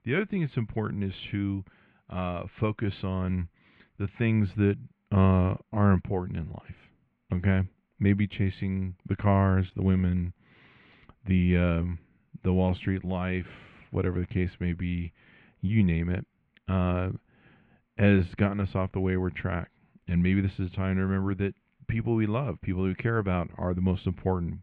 The other thing that's important is to uh, focus on the things that uh, are important in life. Okay, maybe chasing the cars, the women, the uh, the Wall Street life, whatever the case may be. You name it. Uh, has gotten us off the wayward track, and maybe this is a time to remember that people we love, people we care about, are the most important.